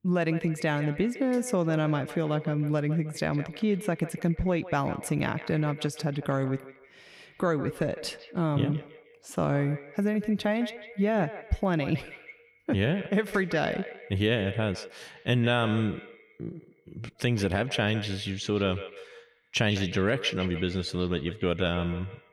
letting things down in the business or then I might feel like I'm letting things down with the kids like it's a complete balancing act and I've just had to grow with grow with it um, yeah. so has anything changed yeah plenty yeah every day yeah it has and um, things that have changed is you've sort of changed the direction of your business a little bit you've got um